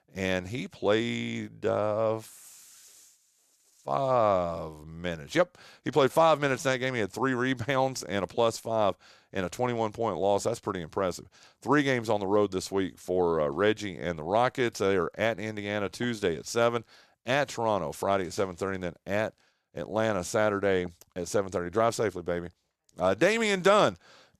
And he played uh, f- five minutes. Yep. He played five minutes in that game. He had three rebounds and a plus five and a 21 point loss. That's pretty impressive. Three games on the road this week for uh, Reggie and the Rockets. Uh, they are at Indiana Tuesday at 7. At Toronto Friday at 7:30, then at Atlanta Saturday at 7:30. Drive safely, baby. Uh, Damian